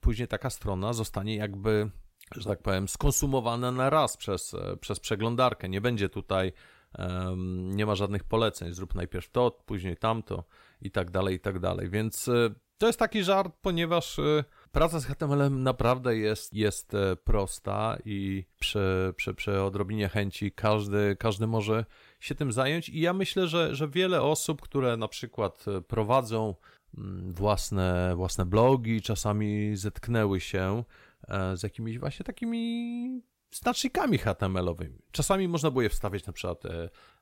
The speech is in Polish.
później taka strona zostanie, jakby, że tak powiem, skonsumowana na raz przez, przez przeglądarkę. Nie będzie tutaj, um, nie ma żadnych poleceń: zrób najpierw to, później tamto i tak dalej, i tak dalej. Więc. To jest taki żart, ponieważ praca z HTML-em naprawdę jest, jest prosta i przy, przy, przy odrobinie chęci każdy, każdy może się tym zająć. I ja myślę, że, że wiele osób, które na przykład prowadzą własne, własne blogi, czasami zetknęły się z jakimiś właśnie takimi znacznikami HTML-owymi. Czasami można było je wstawiać na przykład